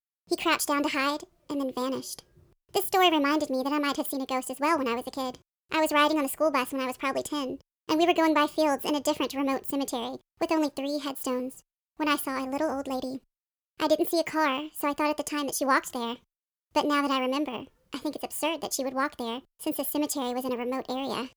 He crouched down to hide and then vanished. This story reminded me that I might have seen a ghost as well when I was a kid. I was riding on the school bus when I was probably ten, and we were going by fields in a different, remote cemetery with only three headstones when i saw a little old lady i didn't see a car so i thought at the time that she walked there but now that i remember i think it's absurd that she would walk there since the cemetery was in a remote area